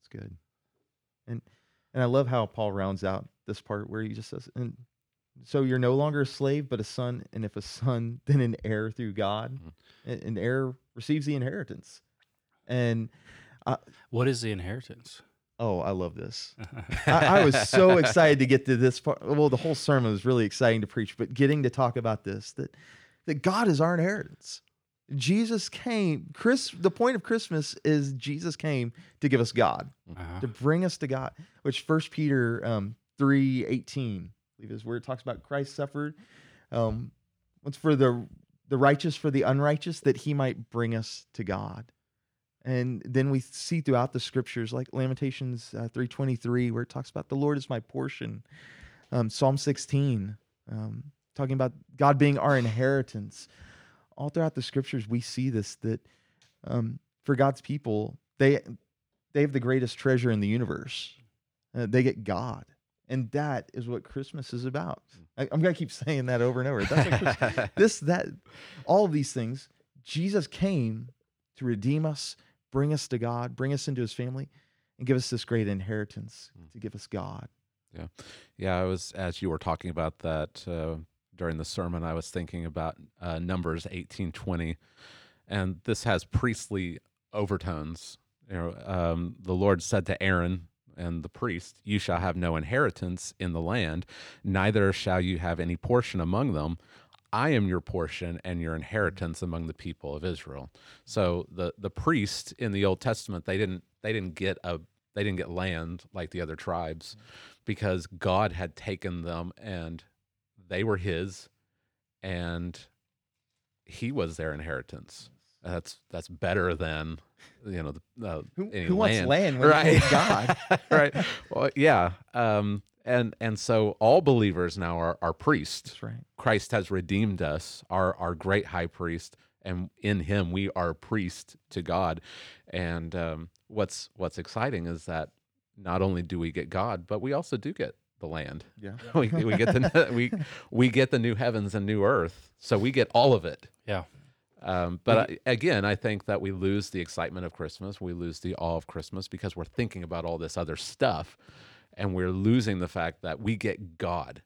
good, and and I love how Paul rounds out this part where he just says, "And so you're no longer a slave, but a son. And if a son, then an heir through God. An heir receives the inheritance." And I, what is the inheritance? Oh, I love this! I, I was so excited to get to this part. Well, the whole sermon was really exciting to preach, but getting to talk about this—that that God is our inheritance. Jesus came. Chris, the point of Christmas is Jesus came to give us God, uh-huh. to bring us to God. Which 1 Peter um, three eighteen, I believe, is where it talks about Christ suffered, um, it's for the the righteous for the unrighteous, that He might bring us to God and then we see throughout the scriptures like lamentations uh, 3.23 where it talks about the lord is my portion um, psalm 16 um, talking about god being our inheritance all throughout the scriptures we see this that um, for god's people they they have the greatest treasure in the universe uh, they get god and that is what christmas is about I, i'm going to keep saying that over and over That's this that all of these things jesus came to redeem us Bring us to God, bring us into His family, and give us this great inheritance. To give us God. Yeah, yeah. I was as you were talking about that uh, during the sermon. I was thinking about uh, Numbers eighteen twenty, and this has priestly overtones. You know, um, the Lord said to Aaron and the priest, "You shall have no inheritance in the land; neither shall you have any portion among them." i am your portion and your inheritance among the people of israel so the the priest in the old testament they didn't they didn't get a they didn't get land like the other tribes because god had taken them and they were his and he was their inheritance that's that's better than you know the uh, who, who land. wants land when right god right well yeah um and, and so all believers now are are priests. That's right. Christ has redeemed us. Our our great high priest, and in Him we are priests to God. And um, what's what's exciting is that not only do we get God, but we also do get the land. Yeah, we, we get the we, we get the new heavens and new earth. So we get all of it. Yeah. Um, but really? I, again, I think that we lose the excitement of Christmas. We lose the awe of Christmas because we're thinking about all this other stuff and we're losing the fact that we get god